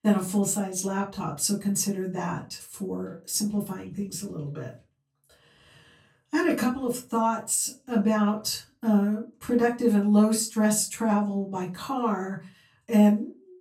a full size laptop. So consider that for simplifying things a little bit. I had a couple of thoughts about uh, productive and low stress travel by car, and